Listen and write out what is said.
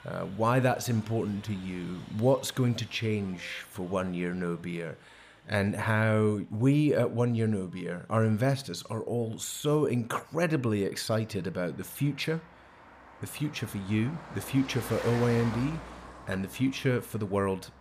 why that's important to you, what's going to change for One Year No Beer and how we at One Year No Beer, our investors, are all so incredibly excited about the future, the future for you, the future for OIMB, and the future for the world